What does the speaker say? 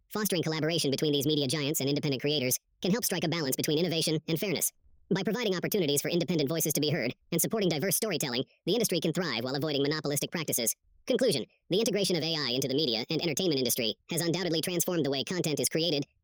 fostering collaboration between these media giants and independent creators can help strike a balance between innovation and fairness. By providing opportunities for independent voices to be heard and supporting diverse storytelling, the industry can thrive while avoiding monopolistic practices. Conclusion The integration of AI into the media and entertainment industry. Has undoubtedly transformed the way content is created,